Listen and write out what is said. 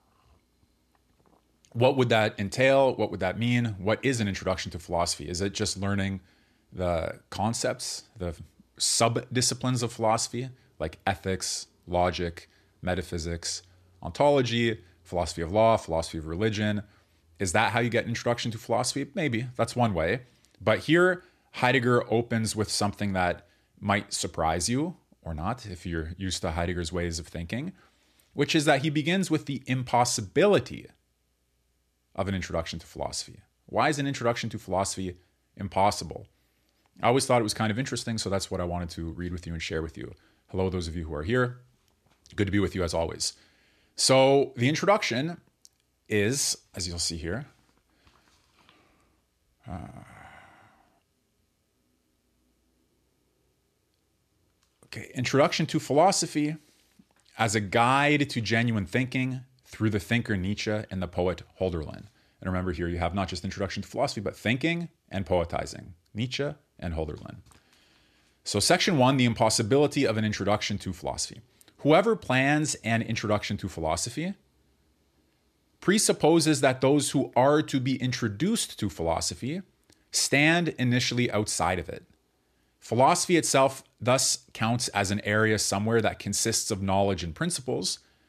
What would that entail? What would that mean? What is an introduction to philosophy? Is it just learning the concepts, the sub disciplines of philosophy, like ethics, logic, metaphysics, ontology, philosophy of law, philosophy of religion? Is that how you get an introduction to philosophy? Maybe that's one way. But here, Heidegger opens with something that might surprise you or not if you're used to Heidegger's ways of thinking, which is that he begins with the impossibility of an introduction to philosophy. Why is an introduction to philosophy impossible? I always thought it was kind of interesting, so that's what I wanted to read with you and share with you. Hello, those of you who are here. Good to be with you as always. So, the introduction. Is, as you'll see here, uh, okay, Introduction to Philosophy as a Guide to Genuine Thinking through the Thinker Nietzsche and the Poet Holderlin. And remember, here you have not just Introduction to Philosophy, but Thinking and Poetizing, Nietzsche and Holderlin. So, Section One, The Impossibility of an Introduction to Philosophy. Whoever plans an Introduction to Philosophy, presupposes that those who are to be introduced to philosophy stand initially outside of it philosophy itself thus counts as an area somewhere that consists of knowledge and principles